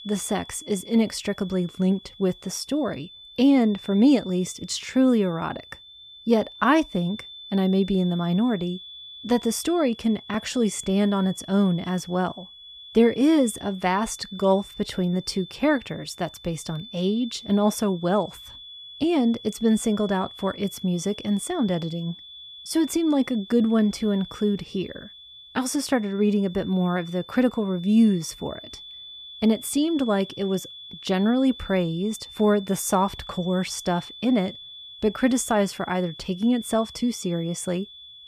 the sex is inextricably linked with the story, and for me at least, it's truly erotic. Yet I think, and I may be in the minority, that the story can actually stand on its own as well. There is a vast gulf between the two characters that's based on age and also wealth, and it's been singled out for its music and sound editing. So it seemed like a good one to include here. I also started reading a bit more of the critical reviews for it. And it seemed like it was generally praised for the soft core stuff in it, but criticized for either taking itself too seriously